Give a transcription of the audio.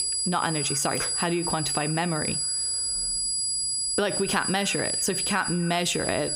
Not energy, sorry. How do you quantify memory? Like we can't measure it. So if you can't measure it,